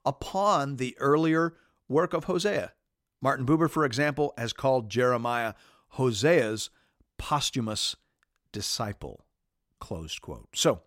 upon the earlier work of Hosea. Martin Buber, for example, has called Jeremiah Hosea's posthumous disciple. Closed quote. So,